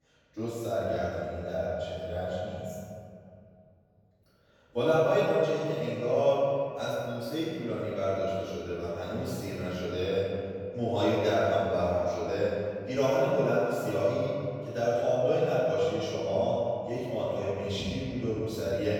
جز سرگردانی در چهرش نیست با لبهای قنچهی که انگار از بوسهی طولانی برداشته شده و هنوز سیر نشده موهای درهم و برهم شده پیراهن بلند و سیاهی که در تابلو نقاشی شما یک مانتو مشکی بود و روسری